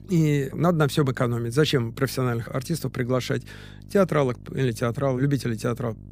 И надо на все экономить. Зачем профессиональных артистов приглашать? Театралок или театрал, любители театра